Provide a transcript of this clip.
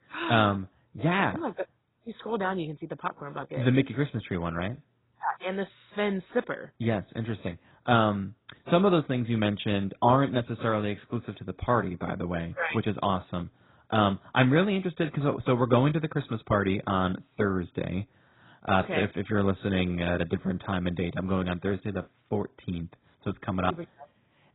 um. Yeah. I'm like the- you scroll down, you can see the popcorn bucket, the Mickey Christmas tree one, right? Yeah, and the Sven Sipper. Yes, interesting. Um, some of those things you mentioned aren't necessarily exclusive to the party, by the way, right. which is awesome. Um, I'm really interested because so we're going to the Christmas party on Thursday. uh okay. th- If you're listening at a different time and date, I'm going on Thursday the 14th, so it's coming up. Super-